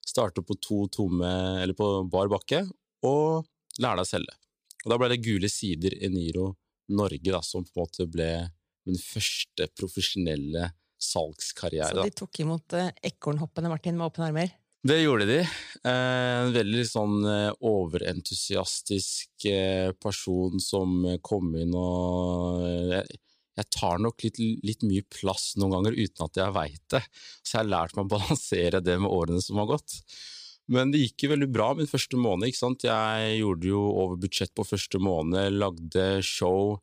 starte på to tomme eller på bar bakke og lære deg å selge. Og Da ble det Gule sider i Niro Norge, da, som på en måte ble min første profesjonelle salgskarriere. Da. Så de tok imot ekornhoppene, Martin, med åpne armer? Det gjorde de. En veldig sånn overentusiastisk person som kom inn og Jeg tar nok litt, litt mye plass noen ganger uten at jeg veit det, så jeg har lært meg å balansere det med årene som har gått. Men det gikk jo veldig bra min første måned, ikke sant. Jeg gjorde jo over budsjett på første måned, lagde show.